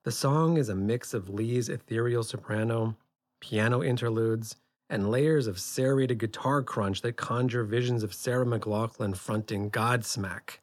the song is a mix of Lee's ethereal soprano, piano interludes, and layers of serrated guitar crunch that conjure visions of Sarah McLaughlin fronting Godsmack.